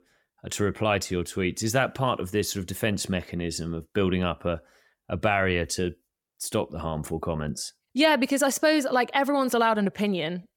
to reply to your tweets is that part of this sort of defense mechanism of building up a a barrier to stop the harmful comments yeah because I suppose like everyone's allowed an opinion